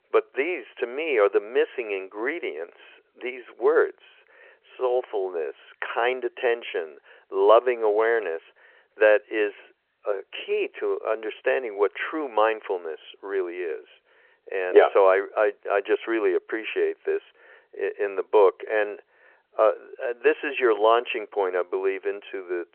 but these to me are the missing ingredients these words soulfulness kind attention loving awareness that is. A key to understanding what true mindfulness really is, and yeah. so I, I I just really appreciate this in, in the book. And uh, this is your launching point, I believe, into the